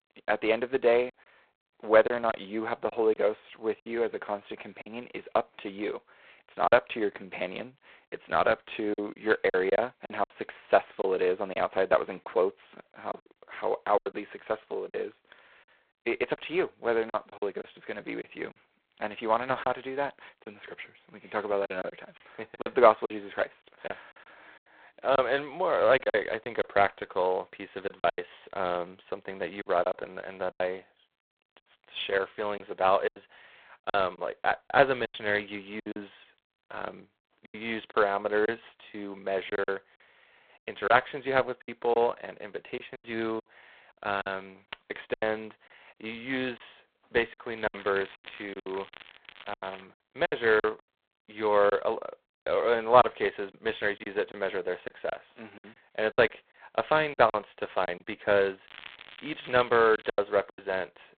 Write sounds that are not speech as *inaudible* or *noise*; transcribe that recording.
at the end of the day whether or not you have the Holy Ghost with you as a constant companion is up to you. It's not up to your companion. It's not up to your area and how successful it is on the outside. That was in quotes. How how outwardly successful it is. It, it's up to you whether or not the Holy Ghost is going to be with you. And if you want to know how to do that, it's in the scriptures. We can talk about that another time. *laughs* Live the gospel of Jesus Christ. Yeah. Um, and more like I, I think a practical piece of advice. Um, something that you brought up and, and that I. Share feelings about is, um, like as a missionary, you use, um, you use parameters to measure interactions you have with people and invitations you, um, extend. You use basically numbers to um, measure your, or in a lot of cases, missionaries use it to measure their success. Mm-hmm. And it's like a fine balance to find because. Each number does represent